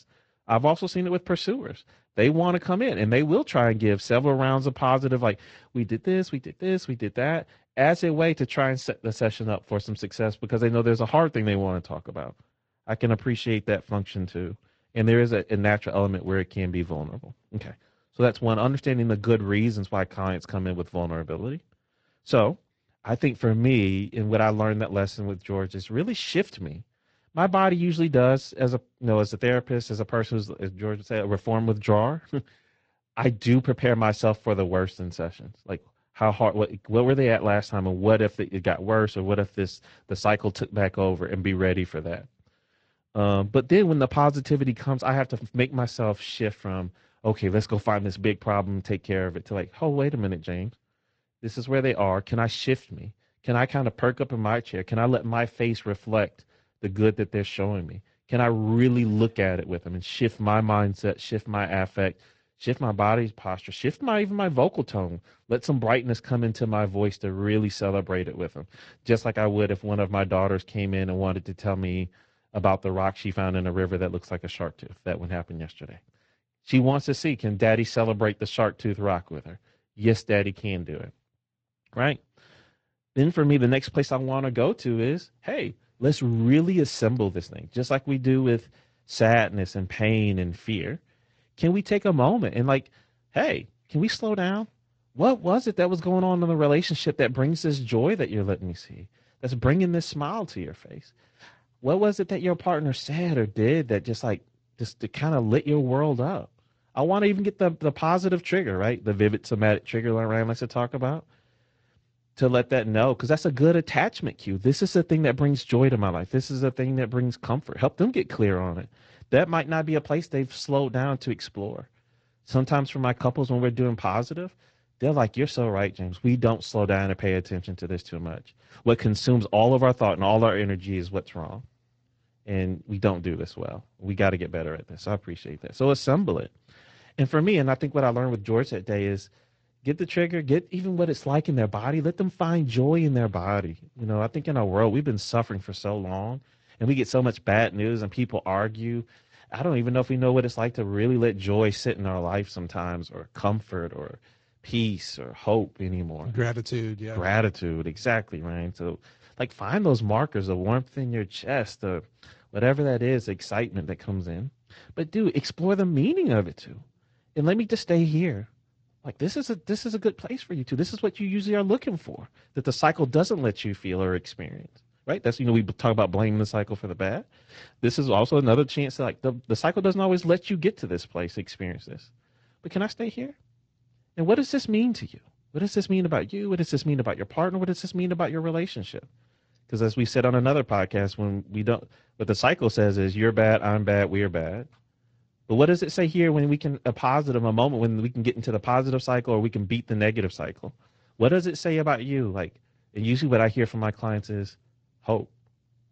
I've also seen it with pursuers. They want to come in and they will try and give several rounds of positive, like, we did this, we did this, we did that, as a way to try and set the session up for some success because they know there's a hard thing they want to talk about. I can appreciate that function too. And there is a, a natural element where it can be vulnerable. Okay. So that's one understanding the good reasons why clients come in with vulnerability. So I think for me, and what I learned that lesson with George is really shift me my body usually does as a you know, as a therapist as a person who's as george would say a reform withdrawer i do prepare myself for the worst in sessions like how hard what were they at last time and what if it got worse or what if this the cycle took back over and be ready for that um, but then when the positivity comes i have to make myself shift from okay let's go find this big problem take care of it to like oh wait a minute james this is where they are can i shift me can i kind of perk up in my chair can i let my face reflect the good that they're showing me. Can I really look at it with them and shift my mindset, shift my affect, shift my body's posture, shift my even my vocal tone, let some brightness come into my voice to really celebrate it with them? Just like I would if one of my daughters came in and wanted to tell me about the rock she found in a river that looks like a shark tooth. That one happened yesterday. She wants to see can daddy celebrate the shark tooth rock with her? Yes, daddy can do it. Right. Then for me, the next place I want to go to is hey, let's really assemble this thing just like we do with sadness and pain and fear can we take a moment and like hey can we slow down what was it that was going on in the relationship that brings this joy that you're letting me see that's bringing this smile to your face what was it that your partner said or did that just like just kind of lit your world up i want to even get the the positive trigger right the vivid somatic trigger that ryan likes to talk about to let that know, because that's a good attachment cue. This is the thing that brings joy to my life. This is a thing that brings comfort. Help them get clear on it. That might not be a place they've slowed down to explore. Sometimes for my couples, when we're doing positive, they're like, You're so right, James. We don't slow down and pay attention to this too much. What consumes all of our thought and all our energy is what's wrong. And we don't do this well. We got to get better at this. So I appreciate that. So assemble it. And for me, and I think what I learned with George that day is. Get the trigger, get even what it's like in their body, let them find joy in their body. You know, I think in our world we've been suffering for so long and we get so much bad news and people argue. I don't even know if we know what it's like to really let joy sit in our life sometimes or comfort or peace or hope anymore. Gratitude, yeah. Gratitude, exactly, right? So like find those markers of warmth in your chest or whatever that is, excitement that comes in. But do explore the meaning of it too. And let me just stay here. Like this is a this is a good place for you to. This is what you usually are looking for that the cycle doesn't let you feel or experience, right? That's you know we talk about blaming the cycle for the bad. This is also another chance to like the the cycle doesn't always let you get to this place, experience this. But can I stay here? And what does this mean to you? What does this mean about you? What does this mean about your partner? What does this mean about your relationship? Cuz as we said on another podcast when we don't what the cycle says is you're bad, I'm bad, we are bad. But what does it say here when we can, a positive, a moment when we can get into the positive cycle or we can beat the negative cycle? What does it say about you? Like, and usually what I hear from my clients is hope,